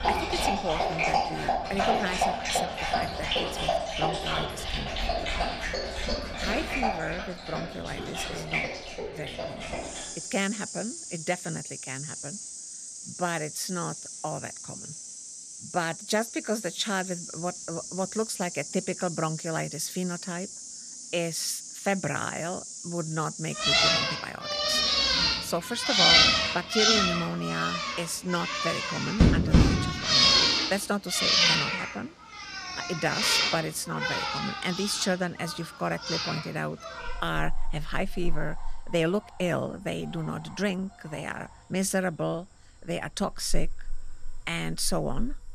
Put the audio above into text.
I think it's important that we recognize and accept the fact that kids with bronchiolitis can be febrile. High fever with bronchiolitis is not very common. It can happen. It definitely can happen, but it's not all that common. But just because the child with what, what looks like a typical bronchiolitis phenotype is febrile would not make me give antibiotics. So first of all, bacterial pneumonia is not very common under the age of one year. That's not to say it cannot happen it does but it's not very common and these children as you've correctly pointed out are have high fever they look ill they do not drink they are miserable they are toxic and so on